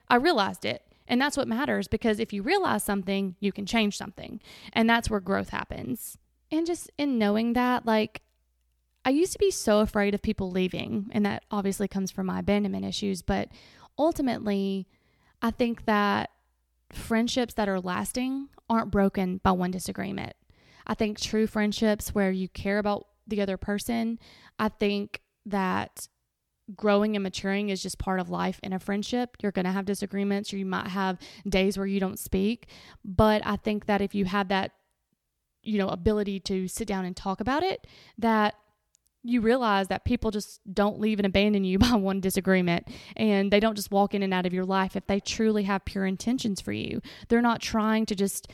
I realized it. And that's what matters because if you realize something, you can change something. And that's where growth happens. And just in knowing that, like, I used to be so afraid of people leaving. And that obviously comes from my abandonment issues. But ultimately, I think that friendships that are lasting aren't broken by one disagreement. I think true friendships where you care about the other person. I think that growing and maturing is just part of life in a friendship. You're gonna have disagreements or you might have days where you don't speak. But I think that if you have that, you know, ability to sit down and talk about it, that you realize that people just don't leave and abandon you by one disagreement. And they don't just walk in and out of your life if they truly have pure intentions for you. They're not trying to just